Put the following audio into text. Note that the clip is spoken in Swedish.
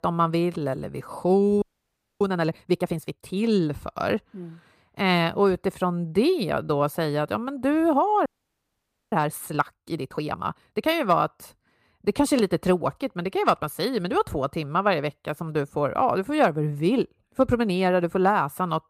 om man vill eller visionen eller vilka finns vi till för? Mm. Eh, och utifrån det då säga att ja, men du har här slack i ditt schema. Det kan ju vara att det kanske är lite tråkigt, men det kan ju vara att man säger, men du har två timmar varje vecka som du får, ja, ah, du får göra vad du vill. Du får promenera, du får läsa något,